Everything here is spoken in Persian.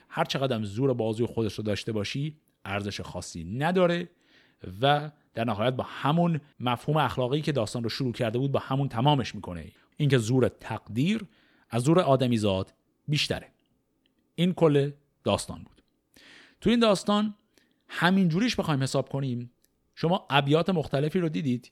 هر چقدر زور زور بازوی خودش رو داشته باشی ارزش خاصی نداره و در نهایت با همون مفهوم اخلاقی که داستان رو شروع کرده بود با همون تمامش میکنه اینکه زور تقدیر از زور آدمی زاد بیشتره این کل داستان بود تو این داستان همین جوریش بخوایم حساب کنیم شما ابیات مختلفی رو دیدید